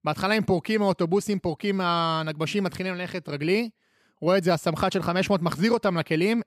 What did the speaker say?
בהתחלה הם פורקים האוטובוסים, פורקים הנגבשים, מתחילים ללכת רגלי, רואה את זה, הסמח"ט של 500 מחזיר אותם לכלים,